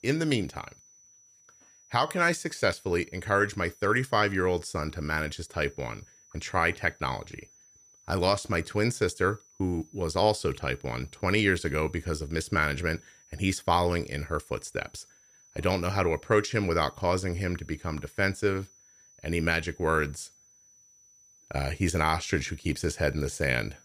In the meantime, how can I successfully encourage my 35 year old son to manage his type 1 and try technology? I lost my twin sister, who was also type 1 20 years ago because of mismanagement, and he's following in her footsteps. I don't know how to approach him without causing him to become defensive. Any magic words? Uh, he's an ostrich who keeps his head in the sand.